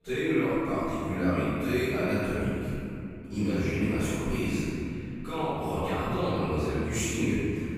leurs particularités anatomiques. Imaginez ma surprise. Quand, regardant mademoiselle Cushing,